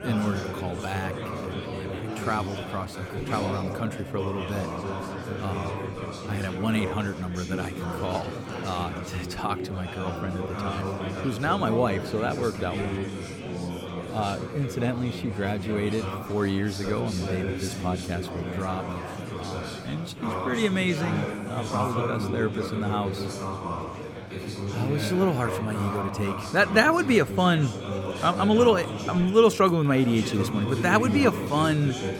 in order to call back, and when I traveled across, I traveled around the country for a little bit. Uh, I had a one eight hundred number that I could call uh, to talk to my girlfriend at the time, who's now my wife. So that worked out well. Uh, incidentally, she graduated four years ago on the day that this podcast will drop, um, and she's pretty amazing. Uh, probably the best therapist in the house. Uh, which is a little hard for my ego to take. That that would be a fun. I'm a little, I'm a little struggling with my ADHD this morning, but that would be a fun,